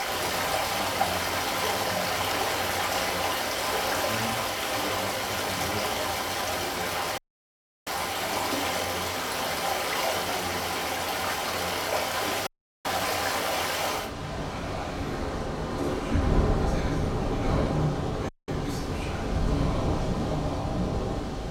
milyen társadalmi egyeztetés során kell meghozni. Ugye az kell idő, azért ez, hogy, hogy hétvégén benyújtanak egy törvénymódosítást, hétfőn elfogadják ma már aláírja a, a köztesesegi elnök, azért ez nem annyira a jogbiztonságnak a, a